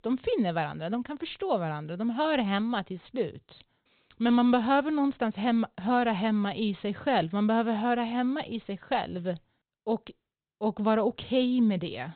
De finner varandra, de kan förstå varandra. De hör hemma till slut. Men man behöver någonstans hem, höra hemma i sig själv. Man behöver höra hemma i sig själv och, och vara okej okay med det